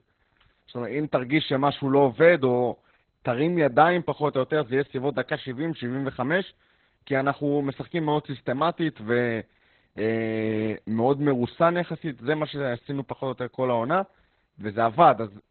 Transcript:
זאת אומרת אם תרגיש שמשהו לא עובד או תרים ידיים פחות או יותר זה יהיה סביבות דקה 70-75 כי אנחנו משחקים מאוד סיסטמטית ומאוד מרוסן יחסית זה מה שעשינו פחות או יותר כל העונה וזה עבד, אז